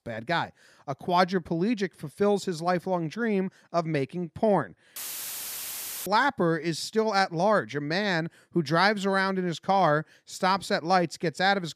Bad guy. A quadriplegic fulfills his lifelong dream of making porn. slapper is still at large. A man who drives around in his car, stops at lights, gets out of his